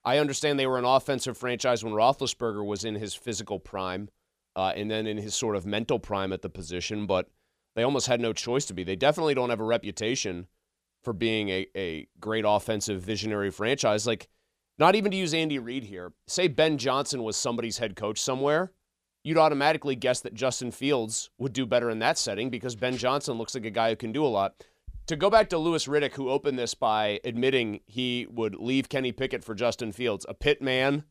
I understand they were an offensive franchise when Roethlisberger was in his physical prime uh, and then in his sort of mental prime at the position, but they almost had no choice to be. They definitely don't have a reputation. For being a, a great offensive visionary franchise. Like, not even to use Andy Reid here, say Ben Johnson was somebody's head coach somewhere, you'd automatically guess that Justin Fields would do better in that setting because Ben Johnson looks like a guy who can do a lot. To go back to Lewis Riddick, who opened this by admitting he would leave Kenny Pickett for Justin Fields, a pit man